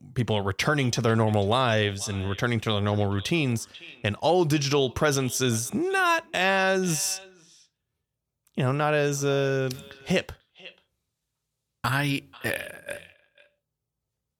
people are returning to their normal lives and returning to their normal routines and all digital presence is not as you know not as a uh, hip i uh,